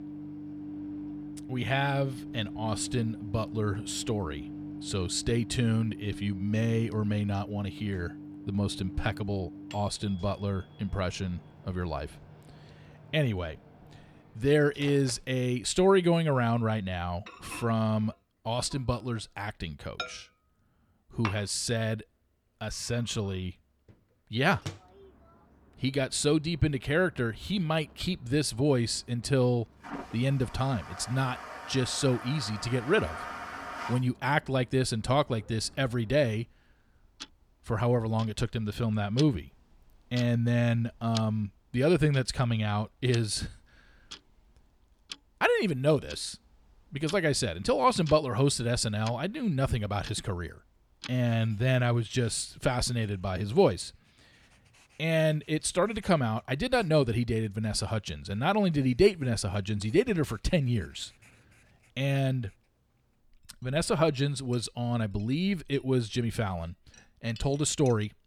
We have an Austin Butler story. So stay tuned if you may or may not want to hear the most impeccable Austin Butler impression of your life. Anyway. There is a story going around right now from Austin Butler's acting coach who has said essentially, yeah, he got so deep into character, he might keep this voice until the end of time. It's not just so easy to get rid of when you act like this and talk like this every day for however long it took him to film that movie. And then um, the other thing that's coming out is. I didn't even know this. Because, like I said, until Austin Butler hosted SNL, I knew nothing about his career. And then I was just fascinated by his voice. And it started to come out. I did not know that he dated Vanessa Hutchins. And not only did he date Vanessa Hudgens, he dated her for 10 years. And Vanessa Hudgens was on, I believe it was Jimmy Fallon, and told a story